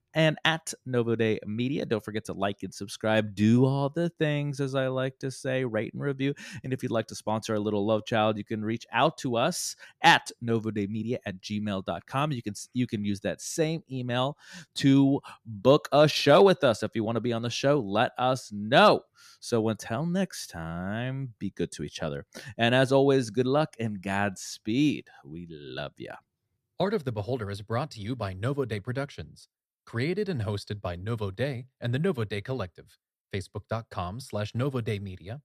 and at novo day media don't forget to like and subscribe do all the things as i like to say rate and review and if you'd like to sponsor a little love child you can reach out to us at novo day media at gmail.com you can you can use that same email to book a show with us if you want to be on the show let us know so until next time, be good to each other. And as always, good luck and Godspeed. We love you. Art of the Beholder is brought to you by Novo Day Productions. Created and hosted by Novo Day and the Novo Day Collective. Facebook.com slash Novo Media.